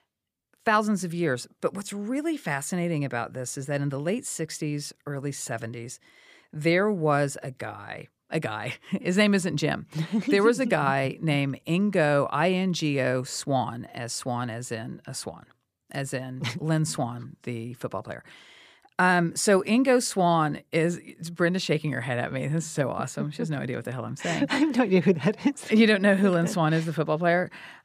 Thousands of years. But what's really fascinating about this is that in the late 60s, early 70s, there was a guy. A guy. His name isn't Jim. There was a guy named Ingo INGO Swan, as Swan as in a Swan, as in Lynn Swan, the football player. Um so Ingo Swan is Brenda's shaking her head at me. This is so awesome. She has no idea what the hell I'm saying. I have no idea who that is. you don't know who Lynn Swan is, the football player?